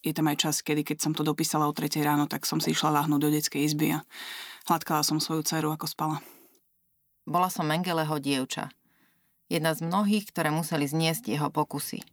je tam aj časť, kedy keď som to dopísala o tretej ráno, tak som si išla láhnuť do detskej izby a hladkala som svoju dceru, ako spala. Bola som Mengeleho dievča. Jedna z mnohých, ktoré museli zniesť jeho pokusy.